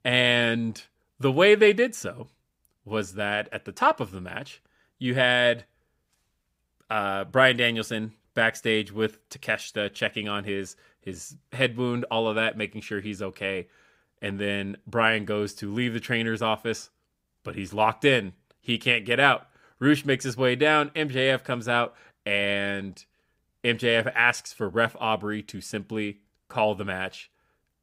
And the way they did so was that at the top of the match. You had uh, Brian Danielson backstage with Takeshita checking on his his head wound, all of that, making sure he's okay. And then Brian goes to leave the trainer's office, but he's locked in. He can't get out. Rouge makes his way down. MJF comes out, and MJF asks for Ref Aubrey to simply call the match